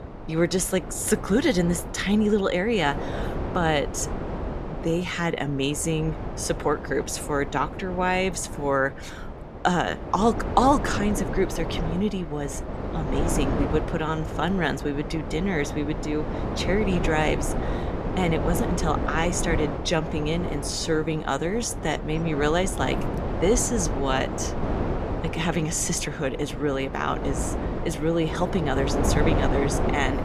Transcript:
you were just like secluded in this tiny little area, but they had amazing support groups for doctor wives for uh all all kinds of groups their community was amazing we would put on fun runs we would do dinners we would do charity drives and it wasn't until i started jumping in and serving others that made me realize like this is what like having a sisterhood is really about is is really helping others and serving others and